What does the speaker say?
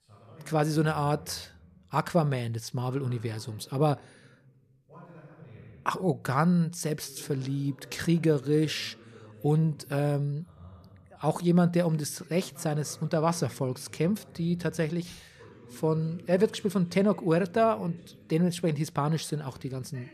quasi so eine Art Aquaman des Marvel-Universums. Aber arrogant, selbstverliebt, kriegerisch und ähm, auch jemand, der um das Recht seines Unterwasservolks kämpft, die tatsächlich von, er wird gespielt von Tenoch Huerta und dementsprechend hispanisch sind auch die ganzen